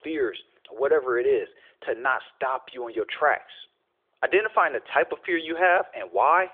fears, whatever it is, to not stop you on your tracks. Identifying the type of fear you have and why